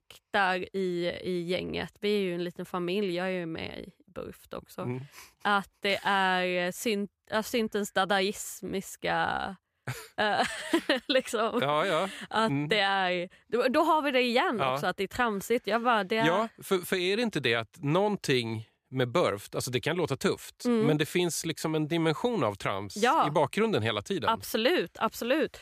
där i, i gänget, vi är ju en liten familj, jag är ju med i Burft också, mm. att det är synt, syntens dadaismiska liksom. ja, ja. Mm. Att det är, då, då har vi det igen ja. också, att det är tramsigt. Jag bara, det ja, är... För, för är det inte det att någonting med Börft, alltså det kan låta tufft, mm. men det finns liksom en dimension av trans ja. i bakgrunden hela tiden. Absolut, absolut.